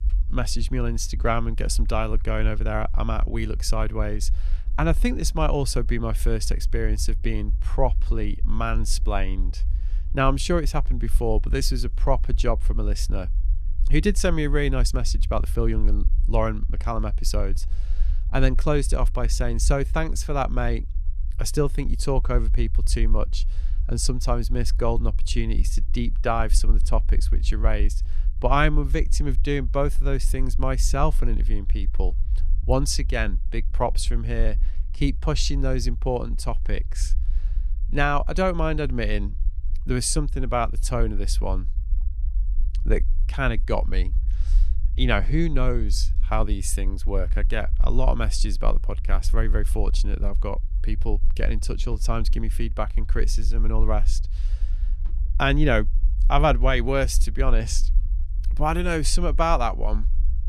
message me on Instagram and get some dialogue going over there. I'm at We Look Sideways. And I think this might also be my first experience of being properly mansplained. Now, I'm sure it's happened before, but this was a proper job from a listener who did send me a really nice message about the Phil Young and Lauren McCallum episodes and then closed it off by saying, So thanks for that, mate. I still think you talk over people too much and sometimes miss golden opportunities to deep dive some of the topics which are raised. But I'm a victim of doing both of those things myself and interviewing people. Once again, big props from here. Keep pushing those important topics. Now, I don't mind admitting there was something about the tone of this one that kind of got me. You know, who knows how these things work? I get a lot of messages about the podcast. Very, very fortunate that I've got people getting in touch all the time to give me feedback and criticism and all the rest. And, you know, I've had way worse, to be honest. But I don't know, something about that one.